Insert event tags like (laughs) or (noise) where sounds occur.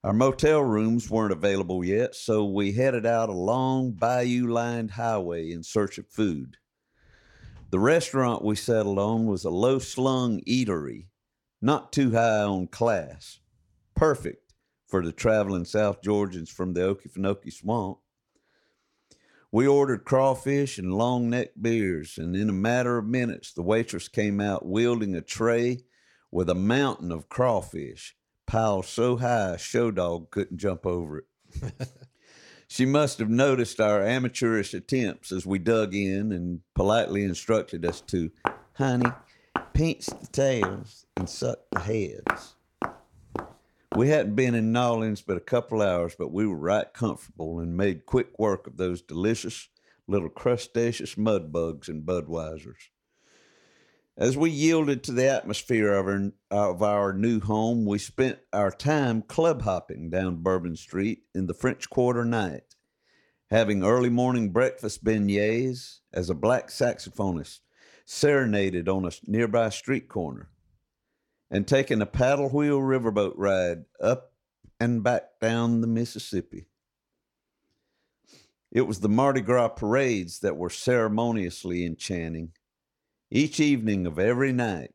Our motel rooms weren't available yet, so we headed out a long bayou lined highway in search of food. The restaurant we settled on was a low slung eatery, not too high on class, perfect. For the traveling South Georgians from the Okefenokee Swamp. We ordered crawfish and long neck beers, and in a matter of minutes, the waitress came out wielding a tray with a mountain of crawfish piled so high, a show dog couldn't jump over it. (laughs) she must have noticed our amateurish attempts as we dug in and politely instructed us to, honey, pinch the tails and suck the heads. We hadn't been in new Orleans but a couple hours, but we were right comfortable and made quick work of those delicious little crustaceous mud bugs and Budweisers. As we yielded to the atmosphere of our, of our new home, we spent our time club hopping down Bourbon Street in the French Quarter night, having early morning breakfast beignets as a black saxophonist serenaded on a nearby street corner. And taking a paddle wheel riverboat ride up and back down the Mississippi. It was the Mardi Gras parades that were ceremoniously enchanting. Each evening of every night,